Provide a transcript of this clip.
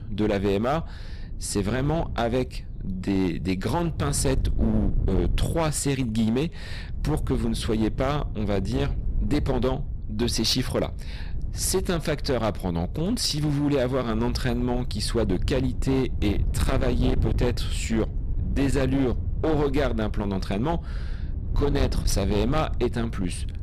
de la VMA, c'est vraiment avec des, des grandes pincettes ou euh, trois séries de guillemets pour que vous ne soyez pas, on va dire, dépendant de ces chiffres-là. C'est un facteur à prendre en compte. Si vous voulez avoir un entraînement qui soit de qualité et travailler peut-être sur des allures au regard d'un plan d'entraînement, connaître sa VMA est un plus.